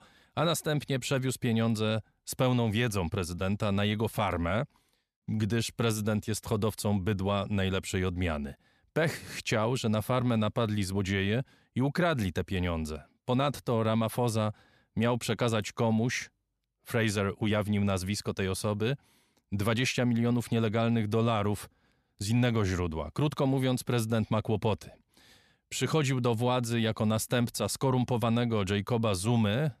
a następnie przewiózł pieniądze z pełną wiedzą prezydenta na jego farmę gdyż prezydent jest hodowcą bydła najlepszej odmiany. Pech chciał, że na farmę napadli złodzieje i ukradli te pieniądze. Ponadto Ramaphosa miał przekazać komuś – Fraser ujawnił nazwisko tej osoby – 20 milionów nielegalnych dolarów z innego źródła. Krótko mówiąc, prezydent ma kłopoty. Przychodził do władzy jako następca skorumpowanego Jacoba Zumy,